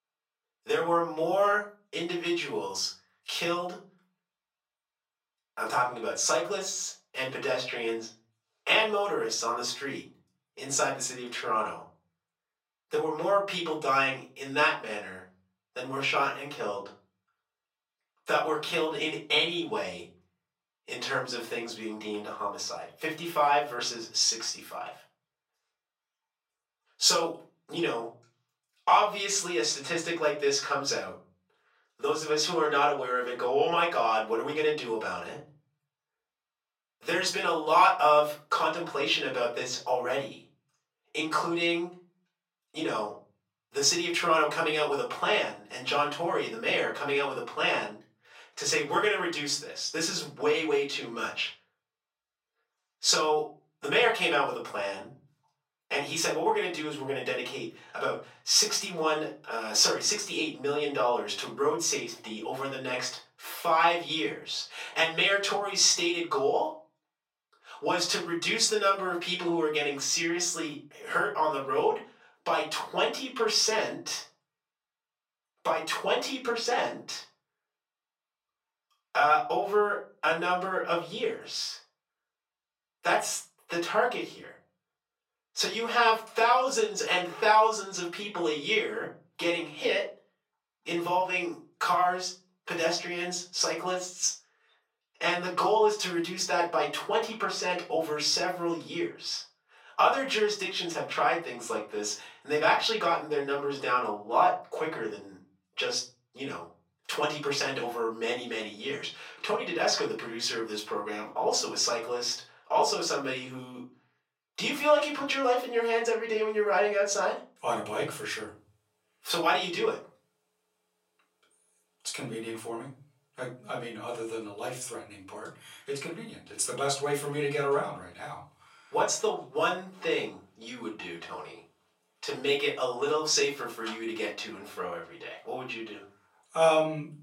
There were more individuals killed. I'm talking about cyclists and pedestrians and motorists on the street inside the city of Toronto. There were more people dying in that manner than were shot and killed, that were killed in any way in terms of things being deemed a homicide. 55 versus 65. So, you know. Obviously a statistic like this comes out. Those of us who are not aware of it go, "Oh my god, what are we going to do about it?" There's been a lot of contemplation about this already, including you know, the city of Toronto coming out with a plan and John Tory, the mayor, coming out with a plan to say we're going to reduce this. This is way way too much. So, the mayor came out with a plan and he said, "What we're going to do is we're going to dedicate about sixty-one, uh, sorry, sixty-eight million dollars to road safety over the next five years." And Mayor Tory's stated goal was to reduce the number of people who are getting seriously hurt on the road by twenty percent, by twenty percent uh, over a number of years. That's the target here. So you have thousands and thousands of people a year getting hit involving cars, pedestrians, cyclists, and the goal is to reduce that by 20% over several years. Other jurisdictions have tried things like this and they've actually gotten their numbers down a lot quicker than just, you know, 20% over many, many years. Tony Dedesco, the producer of this program, also a cyclist, also somebody who do you feel like you put your life in your hands every day when you're riding outside? On a bike, for sure. So, why do you do it? It's convenient for me. I, I mean, other than the life threatening part, it's convenient. It's the best way for me to get around right now. What's the one thing you would do, Tony, to make it a little safer for you to get to and fro every day? What would you do? Um,